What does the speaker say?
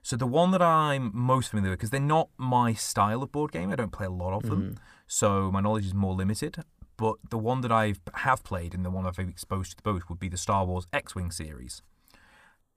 so the one that i'm most familiar with because they're not my style of board game i don't play a lot of them mm-hmm. so my knowledge is more limited but the one that I've have played and the one I've exposed to the both would be the Star Wars X Wing series.